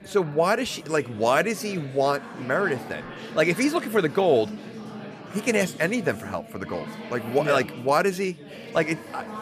so why does she, like, why does he want Meredith then? Like, if he's looking for the gold, he can ask any of them for help for the gold like what yeah. like why does he like it,